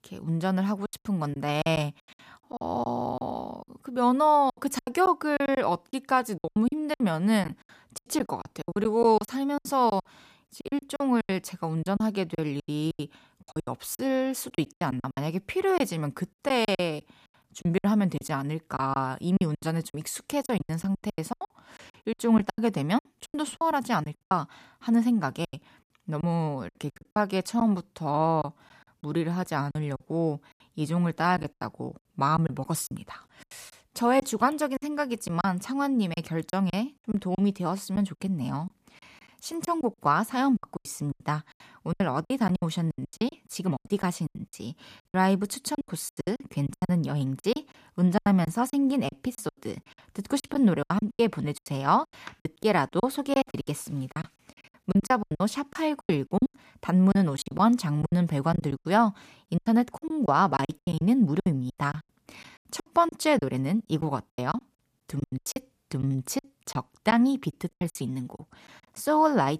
운전을 하고 싶은 건데, 어, 그 면허, 그 자격을 얻기까지 너무 힘들면은 지칠 것 같아요. 그리고 살면서 이제 일종을 제가 운전하게 될 일이 거의 없을 수도 있지 않나. 만약에 필요해지면 그때, 준비를 하면 되지 않을까. 이미 운전에 좀 익숙해져 있는 상태에서 일종을 따게 되면 좀더 수월하지 않을까 하는 생각에 너무 이렇게 급하게 처음부터 무리를 하지 않으려고 2종을 따야겠다고 마음을 먹었습니다. 저의 주관적인 생각이지만 창원님의 결정에 좀 도움이 되었으면 좋겠네요. 신청곡과 사연받고 있습니다 오늘 어디 다녀오셨는지 지금 어디 가시는지 드라이브 추천 코스 괜찮은 여행지 운전하면서 생긴 에피소드 듣고 싶은 노래와 함께 보내주세요 늦게라도 소개해드리겠습니다 문자번호 샷8910 단문은 50원 장문은 100원 들고요 인터넷 콩과 마이케인은 무료입니다 첫 번째 노래는 이곡 어때요? 둠칫 둠칫 적당히 비트 탈수 있는 곡 소울 so